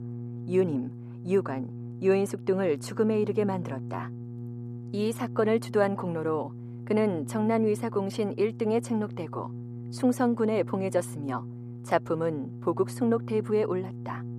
윤임, 유관, 유인숙 등을 죽음에 이르게 만들었다. 이 사건을 주도한 공로로, 그는 정난 위사 공신 1등에 책록되고 숭선군에 봉해졌으며 작품은 보국 승록대부에 올랐다.